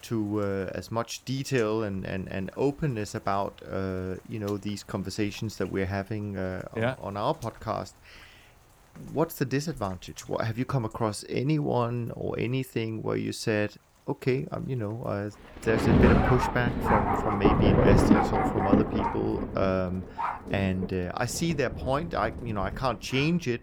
to uh, as much detail and and, and openness about uh, you know these conversations that we're having uh, yeah. on, on our podcast, what's the disadvantage? What have you come across anyone or anything where you said, okay, um, you know, uh, there's a bit of pushback from from maybe investors or from other people. Um, and uh, I see their point. I, you know, I can't change it,